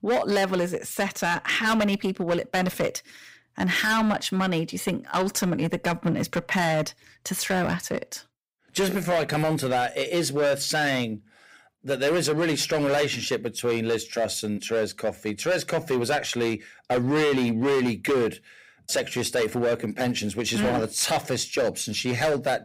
What level is it set at? How many people will it benefit? And how much money do you think ultimately the government is prepared to throw at it? Just before I come on to that, it is worth saying that there is a really strong relationship between Liz Truss and Therese Coffey. Therese Coffey was actually a really, really good Secretary of State for Work and Pensions, which is mm. one of the toughest jobs. And she held that